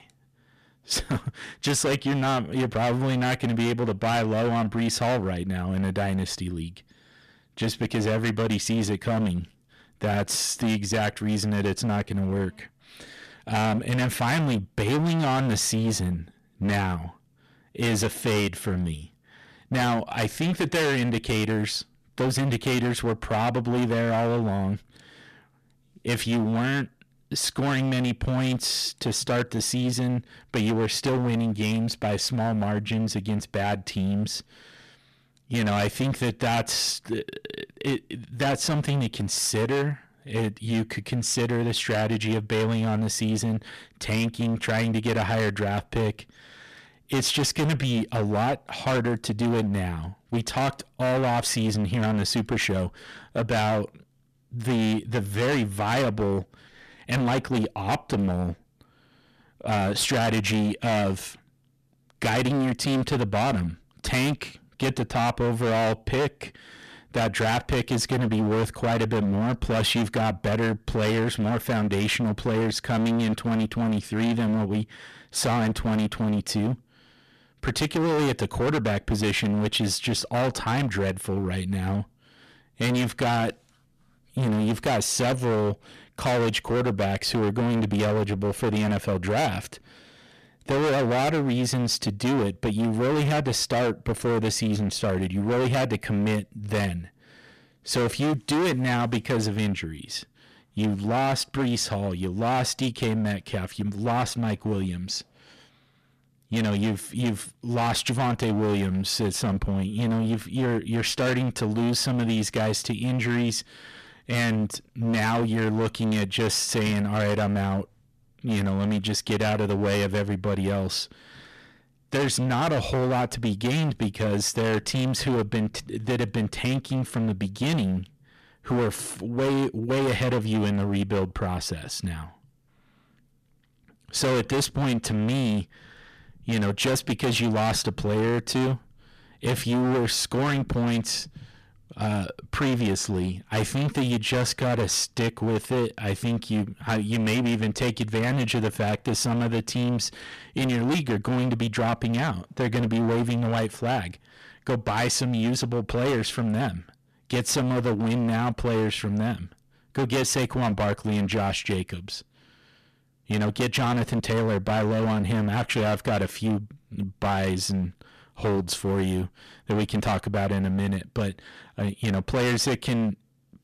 So, just like you're not, you're probably not going to be able to buy low on Brees Hall right now in a dynasty league, just because everybody sees it coming. That's the exact reason that it's not going to work. Um, and then finally, bailing on the season now is a fade for me now i think that there are indicators those indicators were probably there all along if you weren't scoring many points to start the season but you were still winning games by small margins against bad teams you know i think that that's that's something to consider it, you could consider the strategy of bailing on the season tanking trying to get a higher draft pick it's just going to be a lot harder to do it now. We talked all offseason here on the Super Show about the, the very viable and likely optimal uh, strategy of guiding your team to the bottom. Tank, get the top overall pick. That draft pick is going to be worth quite a bit more. Plus, you've got better players, more foundational players coming in 2023 than what we saw in 2022 particularly at the quarterback position, which is just all time dreadful right now. And you've got, you know, you've got several college quarterbacks who are going to be eligible for the NFL draft, there were a lot of reasons to do it, but you really had to start before the season started. You really had to commit then. So if you do it now because of injuries, you've lost Brees Hall, you lost DK Metcalf, you've lost Mike Williams. You know you've you've lost Javante Williams at some point. You know you've you're you're starting to lose some of these guys to injuries, and now you're looking at just saying, "All right, I'm out." You know, let me just get out of the way of everybody else. There's not a whole lot to be gained because there are teams who have been t- that have been tanking from the beginning, who are f- way way ahead of you in the rebuild process now. So at this point, to me. You know, just because you lost a player or two, if you were scoring points uh, previously, I think that you just gotta stick with it. I think you you maybe even take advantage of the fact that some of the teams in your league are going to be dropping out. They're gonna be waving the white flag. Go buy some usable players from them. Get some of the win now players from them. Go get Saquon Barkley and Josh Jacobs you know get jonathan taylor buy low on him actually i've got a few buys and holds for you that we can talk about in a minute but uh, you know players that can